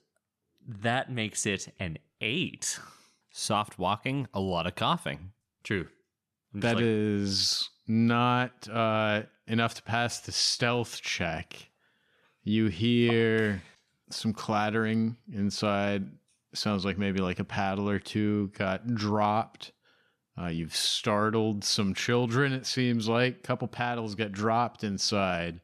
that makes it an eight soft walking a lot of coughing true that like- is not uh, enough to pass the stealth check you hear oh. some clattering inside sounds like maybe like a paddle or two got dropped uh, you've startled some children. It seems like a couple paddles get dropped inside,